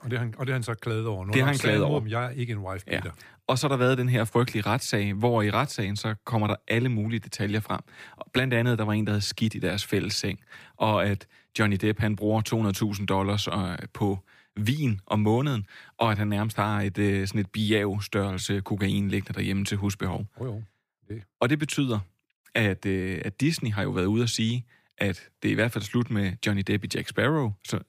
og det har han, så klædet over. Nogle det har han, sagde, han over. Om, jeg er ikke en wife-beater. Ja. Og så har der været den her frygtelige retssag, hvor i retssagen så kommer der alle mulige detaljer frem. blandt andet, der var en, der havde skidt i deres fælles seng. Og at Johnny Depp, han bruger 200.000 dollars på vin om måneden, og at han nærmest har et, sådan et biav-størrelse kokain liggende derhjemme til husbehov. Oh, jo, jo. Okay. Og det betyder, at, at Disney har jo været ude at sige, at det er i hvert fald slut med Johnny Depp i Jack